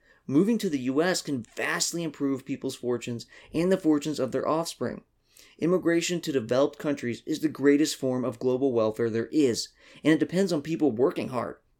Moving to the U.S. can vastly improve people's fortunes and the fortunes of their offspring immigration to developed countries is the greatest form of global welfare there is and it depends on people working hard